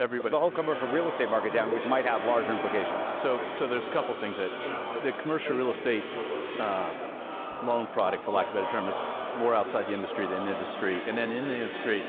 everybody—the whole commercial real estate market down, which might have larger implications. So, so there's a couple of things that the commercial real estate uh, loan product, for lack of a better term, is more outside the industry than the industry. And then in the industry,